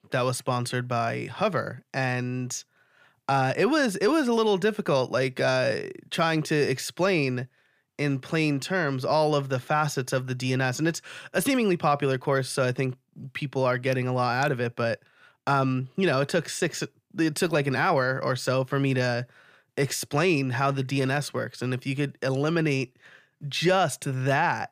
that was sponsored by Hover, and uh, it was it was a little difficult, like uh, trying to explain in plain terms all of the facets of the DNS. And it's a seemingly popular course, so I think people are getting a lot out of it. But um, you know, it took six. It took like an hour or so for me to. Explain how the DNS works. And if you could eliminate just that,